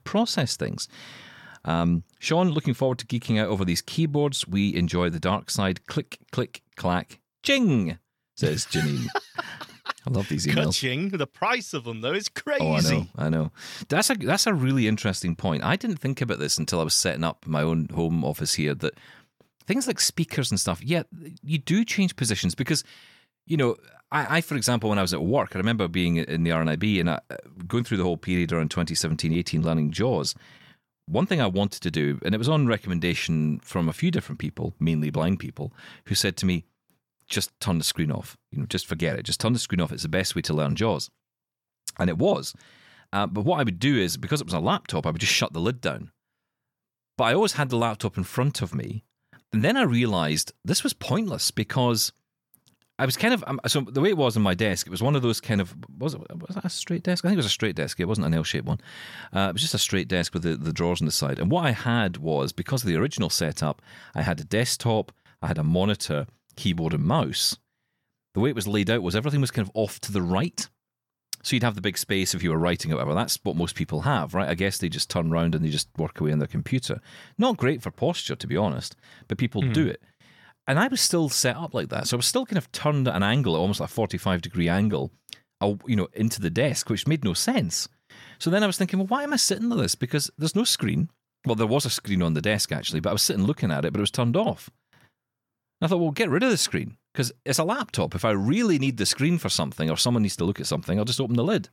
process things. Um Sean looking forward to geeking out over these keyboards. We enjoy the dark side click click clack ching says Janine. I love these emails. Ching the price of them though is crazy. Oh I know. I know. That's a that's a really interesting point. I didn't think about this until I was setting up my own home office here that things like speakers and stuff yeah you do change positions because you know, I, I, for example, when I was at work, I remember being in the RNIB and I, going through the whole period around 2017, 18, learning JAWS. One thing I wanted to do, and it was on recommendation from a few different people, mainly blind people, who said to me, just turn the screen off. You know, just forget it. Just turn the screen off. It's the best way to learn JAWS. And it was. Uh, but what I would do is, because it was a laptop, I would just shut the lid down. But I always had the laptop in front of me. And then I realized this was pointless because. I was kind of, um, so the way it was on my desk, it was one of those kind of, was it was that a straight desk? I think it was a straight desk. It wasn't an L shaped one. Uh, it was just a straight desk with the, the drawers on the side. And what I had was, because of the original setup, I had a desktop, I had a monitor, keyboard and mouse. The way it was laid out was everything was kind of off to the right. So you'd have the big space if you were writing or whatever. That's what most people have, right? I guess they just turn around and they just work away on their computer. Not great for posture, to be honest, but people mm. do it. And I was still set up like that. So I was still kind of turned at an angle, almost like a forty-five degree angle, you know, into the desk, which made no sense. So then I was thinking, well, why am I sitting on like this? Because there's no screen. Well, there was a screen on the desk actually, but I was sitting looking at it, but it was turned off. And I thought, well, get rid of the screen. Because it's a laptop. If I really need the screen for something or someone needs to look at something, I'll just open the lid.